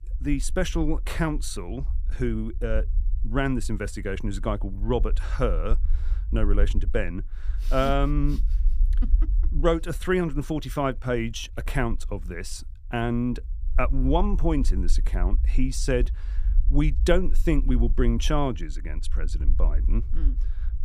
the special counsel who uh, ran this investigation is a guy called Robert Herr, no relation to Ben, um, wrote a 345 page account of this. And at one point in this account, he said, We don't think we will bring charges against President Biden. Mm.